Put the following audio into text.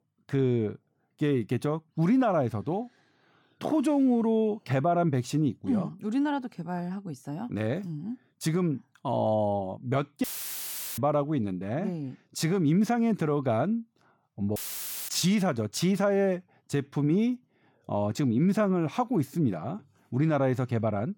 그게 있겠죠. 우리나라에서도 토종으로 개발한 백신이 있고요. 음, 우리나라도 개발하고 있어요? 네. 음. 지금, 어, 몇개 개발하고 있는데, 네. 지금 임상에 들어간, 뭐, 지사죠. 지사의 제품이 어, 지금 임상을 하고 있습니다. 우리나라에서 개발한.